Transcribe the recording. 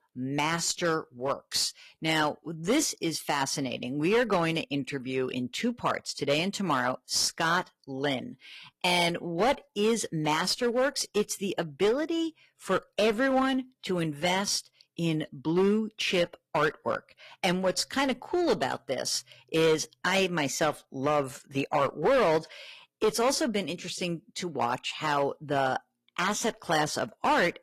Masterworks. Now, this is fascinating. We are going to interview in two parts today and tomorrow, Scott Lynn. And what is Masterworks? It's the ability for everyone to invest in blue chip artwork. And what's kind of cool about this is I myself love the art world. It's also been interesting to watch how the Asset class of art